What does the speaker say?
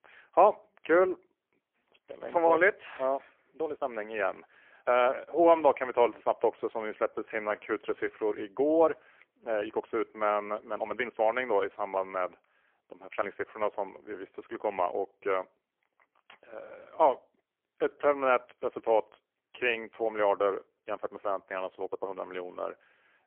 Ja, Kul. Spelade som vanligt. Ja, dålig stämning igen. Uh, H&M då kan vi ta lite snabbt också. som vi släppte sina Q3-siffror igår. Uh, gick också ut med en, med en omvänd vinstvarning då, i samband med de här försäljningssiffrorna som vi visste skulle komma. Och, eh, ja, ett preliminärt resultat kring 2 miljarder jämfört med förväntningarna som låg på ett par hundra miljoner.